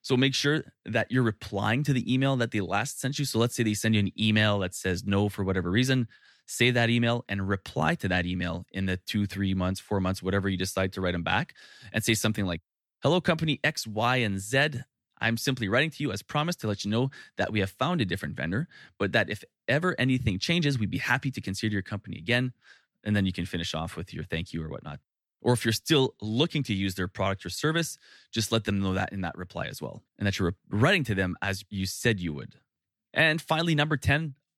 So, make sure that you're replying to the email that they last sent you. So, let's say they send you an email that says no for whatever reason. Say that email and reply to that email in the two, three months, four months, whatever you decide to write them back and say something like Hello, company X, Y, and Z. I'm simply writing to you as promised to let you know that we have found a different vendor, but that if Ever anything changes, we'd be happy to consider your company again. And then you can finish off with your thank you or whatnot. Or if you're still looking to use their product or service, just let them know that in that reply as well. And that you're writing to them as you said you would. And finally, number 10,